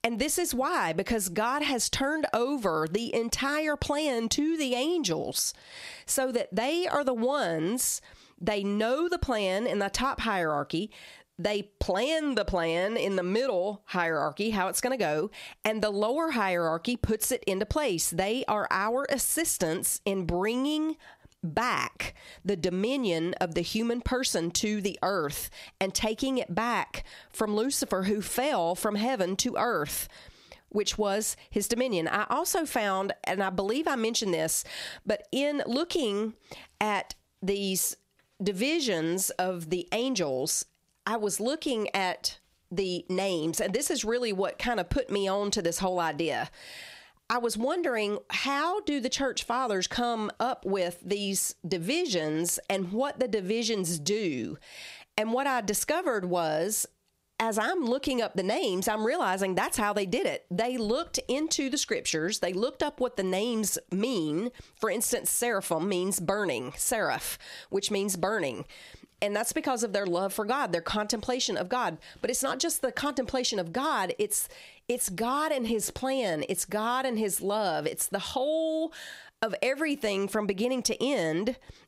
And this is why because God has turned over the entire plan to the angels, so that they are the ones they know the plan in the top hierarchy. They plan the plan in the middle hierarchy, how it's going to go, and the lower hierarchy puts it into place. They are our assistants in bringing back the dominion of the human person to the earth and taking it back from Lucifer, who fell from heaven to earth, which was his dominion. I also found, and I believe I mentioned this, but in looking at these divisions of the angels, i was looking at the names and this is really what kind of put me on to this whole idea i was wondering how do the church fathers come up with these divisions and what the divisions do and what i discovered was as i'm looking up the names i'm realizing that's how they did it they looked into the scriptures they looked up what the names mean for instance seraphim means burning seraph which means burning and that's because of their love for God their contemplation of God but it's not just the contemplation of God it's it's God and his plan it's God and his love it's the whole of everything from beginning to end